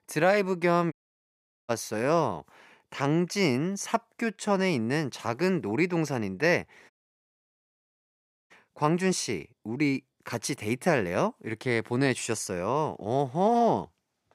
드라이브 겸 왔어요. 당진 삽교천에 있는 작은 놀이동산인데 광준 씨, 우리 같이 데이트 할래요? 이렇게 보내 주셨어요. 오호.